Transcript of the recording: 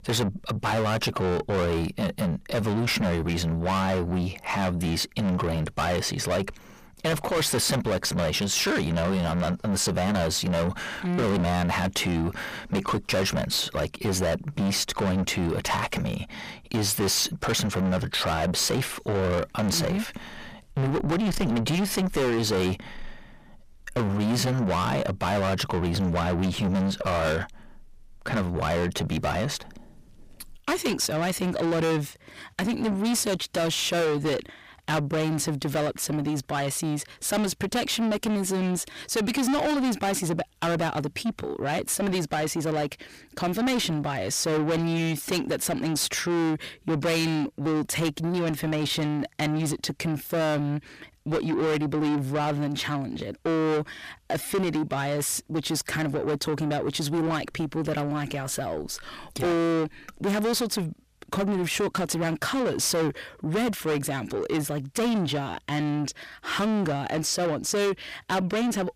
there's a, a biological or a, a an evolutionary reason why we have these ingrained biases. Like, and of course, the simple explanation is sure. You know, you know, on the, on the savannas, you know, mm-hmm. early man had to make quick judgments. Like, is that beast going to attack me? Is this person from another tribe safe or unsafe? Mm-hmm. I mean, what what do you think? I mean, do you think there is a a reason why, a biological reason why we humans are kind of wired to be biased? I think so. I think a lot of, I think the research does show that our brains have developed some of these biases, some as protection mechanisms. So, because not all of these biases are about other people, right? Some of these biases are like confirmation bias. So, when you think that something's true, your brain will take new information and use it to confirm what you already believe rather than challenge it or affinity bias which is kind of what we're talking about which is we like people that are like ourselves yeah. or we have all sorts of cognitive shortcuts around colors so red for example is like danger and hunger and so on so our brains have